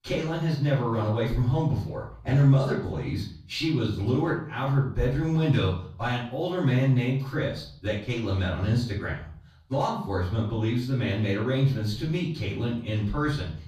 Caitlin has never run away from home before, and her mother believes she was lured out her bedroom window by an older man named Chris that Caitlin met on Instagram. Law enforcement believes the man made arrangements to meet Caitlin in person,